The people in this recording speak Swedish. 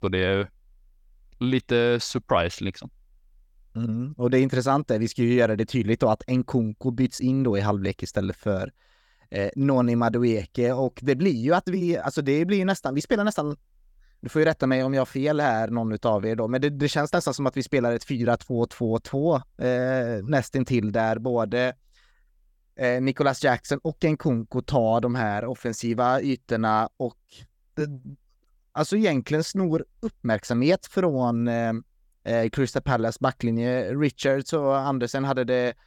och det är Lite surprise liksom. Mm. Och det intressanta är intressant det. Vi ska ju göra det tydligt då att konko byts in då i halvlek istället för eh, Noni Madueke. och det blir ju att vi, alltså det blir ju nästan, vi spelar nästan, du får ju rätta mig om jag har fel här någon av er då, men det, det känns nästan som att vi spelar ett 4-2-2-2 eh, nästintill där både eh, Nicolas Jackson och konko tar de här offensiva ytterna och det, Alltså egentligen snor uppmärksamhet från eh, Christa Pallas backlinje, Richards och Andersen hade det